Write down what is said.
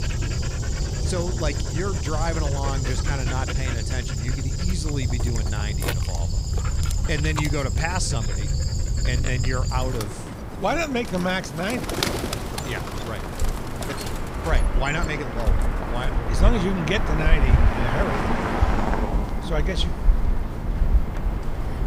So like you're driving along, just kind of not paying attention. You could easily be doing ninety in a Volvo. And then you go to pass somebody and then you're out of why not make the max ninety? Yeah, right. That's right. Why not make it lower? Why, as long know. as you can get to 90 right. in a hurry right so i guess you,